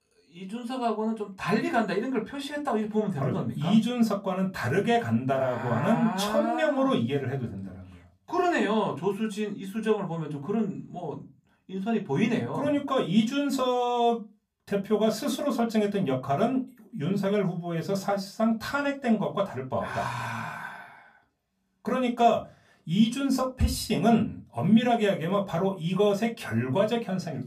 이준석하고는 좀 달리 간다 이런 걸 표시했다고 이렇게 보면 되는 겁니까? 이준석과는 다르게 간다라고 하는 아~ 천명으로 이해를 해도 된다는 거예요. 그러네요. 조수진 이수정을 보면 좀 그런 뭐 인선이 보이네요. 그러니까 이준석 대표가 스스로 설정했던 역할은 윤석열 후보에서 사실상 탄핵된 것과 다를 바 없다. 아~ 그러니까 이준석 패싱은 엄밀하게 하게 되면 바로 이것의 결과적 현상일